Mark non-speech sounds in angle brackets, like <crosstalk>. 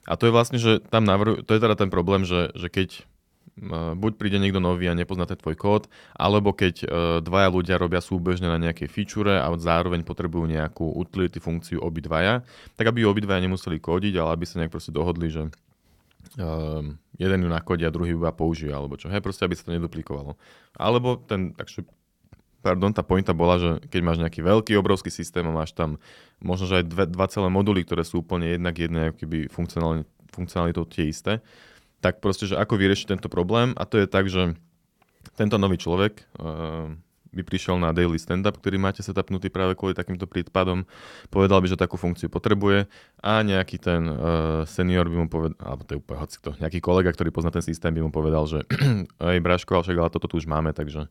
A to je vlastne, že tam navr- to je teda ten problém, že, že keď... Uh, buď príde niekto nový a nepozná tvoj kód, alebo keď uh, dvaja ľudia robia súbežne na nejakej feature a od zároveň potrebujú nejakú utility funkciu obidvaja, tak aby obidvaja nemuseli kodiť, ale aby sa nejak proste dohodli, že uh, jeden ju nakodia a druhý iba použije alebo čo. Hej proste, aby sa to neduplikovalo. Alebo ten, takže, pardon, tá pointa bola, že keď máš nejaký veľký obrovský systém a máš tam možnože aj dve, dva celé moduly, ktoré sú úplne jednak jedné, ako keby funkcionálne, funkcionalitou tie isté, tak proste, že ako vyriešiť tento problém a to je tak, že tento nový človek uh, by prišiel na daily stand-up, ktorý máte setupnutý práve kvôli takýmto prípadom, povedal by, že takú funkciu potrebuje a nejaký ten uh, senior by mu povedal, alebo to je úplne hocikto, nejaký kolega, ktorý pozná ten systém, by mu povedal, že hej <coughs> Braško, ale však toto tu už máme, takže